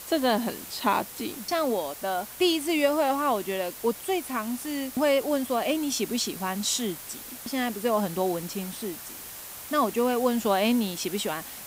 这真的很差劲。像我的第一次约会的话，我觉得我最常是会问说：“诶、欸、你喜不喜欢市集？”现在不是有很多文青市集，那我就会问说：“诶、欸、你喜不喜欢